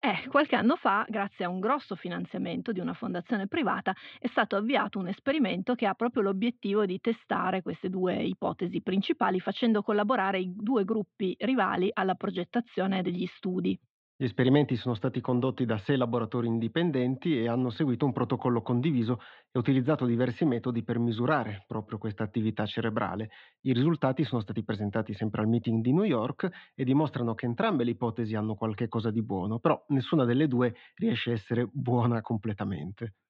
Eh, qualche anno fa, grazie a un grosso finanziamento di una fondazione privata, è stato avviato un esperimento che ha proprio l'obiettivo di testare queste due ipotesi principali facendo collaborare i due gruppi rivali alla progettazione degli studi. Gli esperimenti sono stati condotti da sei laboratori indipendenti e hanno seguito un protocollo condiviso e utilizzato diversi metodi per misurare proprio questa attività cerebrale. I risultati sono stati presentati sempre al meeting di New York e dimostrano che entrambe le ipotesi hanno qualche cosa di buono, però nessuna delle due riesce a essere buona completamente.